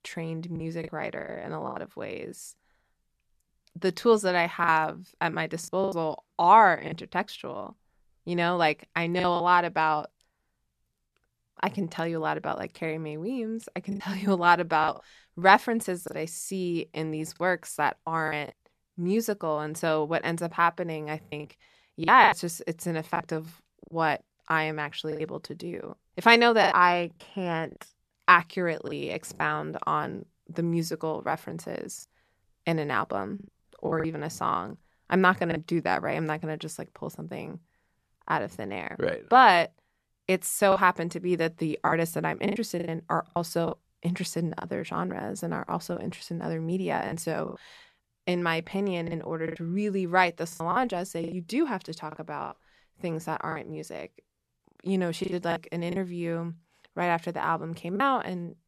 trained music writer in a lot of ways. The tools that I have at my disposal are intertextual. You know, like I know a lot about, I can tell you a lot about like Carrie Mae Weems. I can tell you a lot about references that I see in these works that aren't musical. And so what ends up happening, I think, yeah, it's just, it's an effect of what I am actually able to do. If I know that I can't accurately expound on the musical references in an album or even a song. I'm not going to do that, right? I'm not going to just, like, pull something out of thin air. Right. But it so happened to be that the artists that I'm interested in are also interested in other genres and are also interested in other media. And so, in my opinion, in order to really write the Solange essay, you do have to talk about things that aren't music. You know, she did, like, an interview – right after the album came out and